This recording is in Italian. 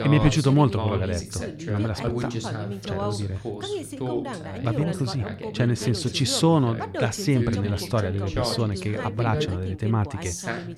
E mi è piaciuto molto quello che ha detto, non me l'aspettavo, cioè devo dire, va bene così cioè nel senso ci sono da sempre nella storia delle persone che abbracciano delle tematiche